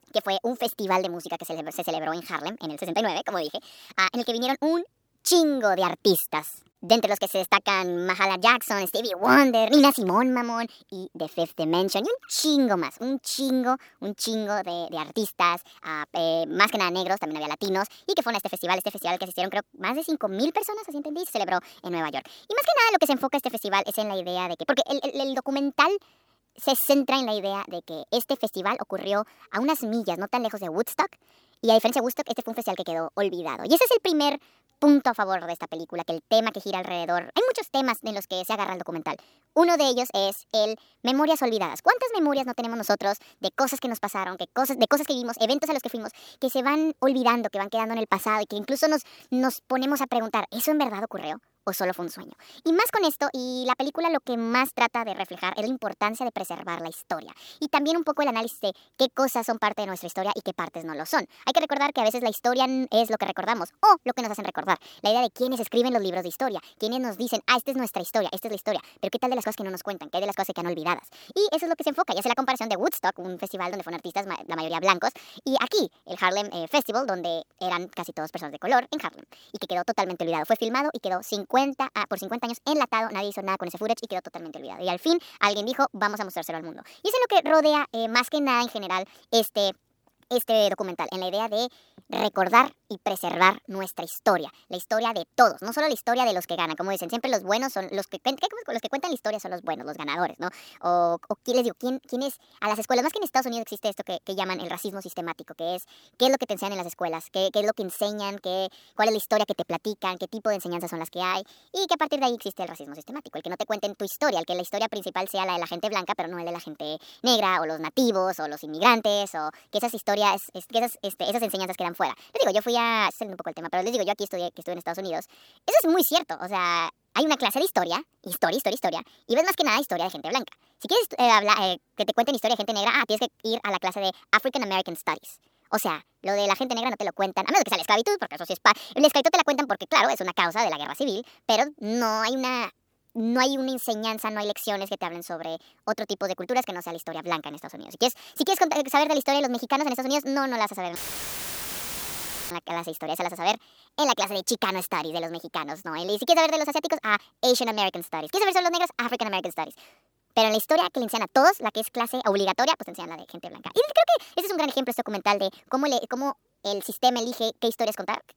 que fue un festival de música que se, se celebró en Harlem en el 69, como dije, uh, en el que vinieron un. Chingo de artistas, de entre los que se destacan Mahala Jackson, Stevie Wonder, Nina Simón Mamón y The Fifth Dimension, y un chingo más, un chingo. Un chingo de, de artistas, uh, eh, más que nada negros, también había latinos, y que fueron a este festival, este festival al que asistieron creo más de 5 mil personas, así entendí, y se celebró en Nueva York. Y más que nada lo que se enfoca este festival es en la idea de que. Porque el, el, el documental se centra en la idea de que este festival ocurrió a unas millas, no tan lejos de Woodstock. Y a diferencia de Gusto este fue un festival que quedó olvidado. Y ese es el primer punto a favor de esta película, que el tema que gira alrededor. Hay muchos temas en los que se agarra el documental. Uno de ellos es el memorias olvidadas. ¿Cuántas memorias no tenemos nosotros de cosas que nos pasaron, de cosas que vivimos, eventos a los que fuimos, que se van olvidando, que van quedando en el pasado y que incluso nos, nos ponemos a preguntar, ¿eso en verdad ocurrió? o solo fue un sueño. Y más con esto, y la película lo que más trata de reflejar es la importancia de preservar la historia y también un poco el análisis de qué cosas son parte de nuestra historia y qué partes no lo son. Hay que recordar que a veces la historia es lo que recordamos o lo que nos hacen recordar. La idea de quienes escriben los libros de historia, quienes nos dicen, ah, esta es nuestra historia, esta es la historia, pero qué tal de las cosas que no nos cuentan, qué hay de las cosas que quedan olvidadas. Y eso es lo que se enfoca y hace la comparación de Woodstock, un festival donde fueron artistas, la mayoría blancos, y aquí, el Harlem Festival, donde... Eran casi todos personas de color en Harlem y que quedó totalmente olvidado. Fue filmado y quedó 50 a, por 50 años enlatado. Nadie hizo nada con ese footage y quedó totalmente olvidado. Y al fin alguien dijo: Vamos a mostrárselo al mundo. Y es en lo que rodea eh, más que nada en general este, este documental. En la idea de recordar y preservar nuestra historia la historia de todos no solo la historia de los que ganan como dicen siempre los buenos son los que ¿qué? los que cuentan la historia son los buenos los ganadores no o, o quién les digo quién quién es a las escuelas más que en Estados Unidos existe esto que, que llaman el racismo sistemático que es qué es lo que te enseñan en las escuelas qué, qué es lo que enseñan que cuál es la historia que te platican qué tipo de enseñanzas son las que hay y que a partir de ahí existe el racismo sistemático, el que no te cuenten tu historia, el que la historia principal sea la de la gente blanca, pero no la de la gente negra, o los nativos, o los inmigrantes, o que esas historias, es, que esas, este, esas enseñanzas quedan fuera. Les digo, yo fui a. Es un poco el tema, pero les digo, yo aquí estudié, que estuve en Estados Unidos, eso es muy cierto, o sea, hay una clase de historia, historia, historia, historia, y ves más que nada historia de gente blanca. Si quieres eh, hablar, eh, que te cuenten historia de gente negra, ah, tienes que ir a la clase de African American Studies. O sea, lo de la gente negra no te lo cuentan, a menos que sea la esclavitud, porque eso sí es pa- la esclavitud te la cuentan porque claro, es una causa de la Guerra Civil, pero no hay una no hay una enseñanza, no hay lecciones que te hablen sobre otro tipo de culturas que no sea la historia blanca en Estados Unidos. Si quieres, si quieres saber de la historia de los mexicanos en Estados Unidos, no, no la vas a saber en la clase de historia. Esa la vas a saber en la clase de Chicano Studies de los mexicanos. ¿no? Y si quieres saber de los asiáticos, a Asian American Studies. ¿Quieres saber sobre los negros? African American Studies. Pero en la historia que le enseñan a todos, la que es clase obligatoria, pues te enseñan la de gente blanca. Y creo que ese es un gran ejemplo, este documental, de cómo... Le, cómo el sistema elige qué historias contar